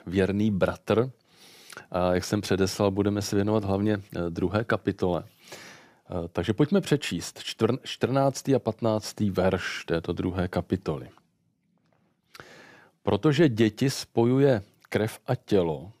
věrný bratr. A jak jsem předeslal, budeme se věnovat hlavně druhé kapitole. Takže pojďme přečíst 14. a 15. verš této druhé kapitoly. Protože děti spojuje Krev a tělo,